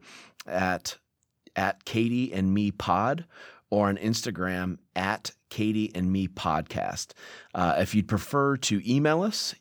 at, at Katie and me pod or on Instagram at Katie and me podcast. Uh, if you'd prefer to email us,